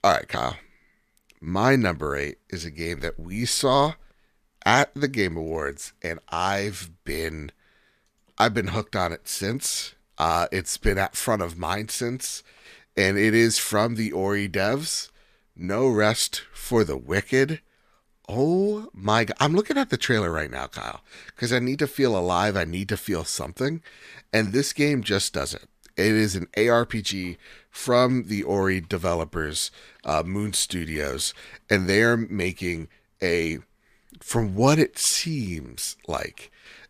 All right, Kyle. My number eight is a game that we saw at the Game Awards and I've been I've been hooked on it since. Uh it's been at front of mind since and it is from the Ori devs. No rest for the wicked. Oh my god. I'm looking at the trailer right now, Kyle. Because I need to feel alive. I need to feel something. And this game just does it. It is an ARPG from the Ori developers, uh, Moon Studios, and they are making a from what it seems like